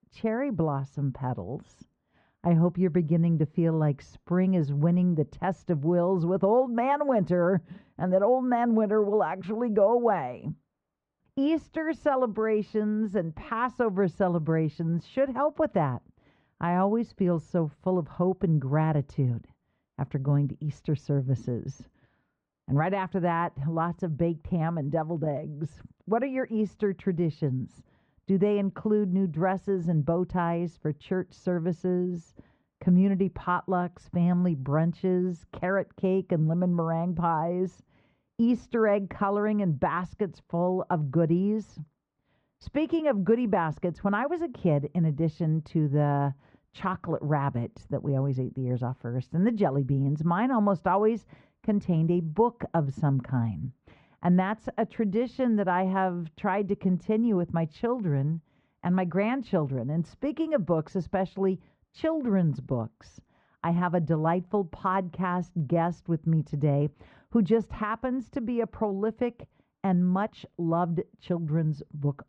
Cherry blossom petals. I hope you're beginning to feel like spring is winning the test of wills with Old Man Winter and that Old Man Winter will actually go away. Easter celebrations and Passover celebrations should help with that. I always feel so full of hope and gratitude after going to Easter services. And right after that, lots of baked ham and deviled eggs. What are your Easter traditions? Do they include new dresses and bow ties for church services, community potlucks, family brunches, carrot cake and lemon meringue pies, Easter egg coloring, and baskets full of goodies? Speaking of goodie baskets, when I was a kid, in addition to the chocolate rabbit that we always ate the ears off first and the jelly beans, mine almost always contained a book of some kind. And that's a tradition that I have tried to continue with my children and my grandchildren. And speaking of books, especially children's books, I have a delightful podcast guest with me today who just happens to be a prolific and much loved children's book